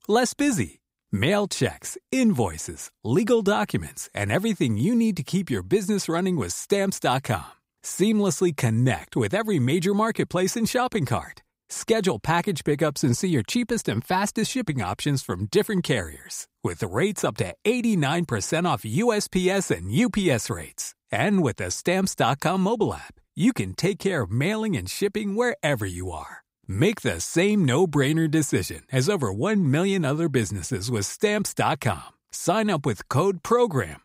less busy. Mail checks, invoices, legal documents, and everything you need to keep your business running with Stamps.com seamlessly connect with every major marketplace and shopping cart. Schedule package pickups and see your cheapest and fastest shipping options from different carriers. With rates up to 89% off USPS and UPS rates. And with the Stamps.com mobile app, you can take care of mailing and shipping wherever you are. Make the same no brainer decision as over 1 million other businesses with Stamps.com. Sign up with Code PROGRAM